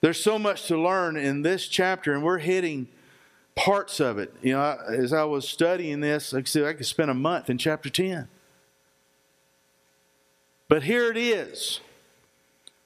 There's so much to learn in this chapter, and we're hitting parts of it. You know, as I was studying this, I could spend a month in chapter 10. But here it is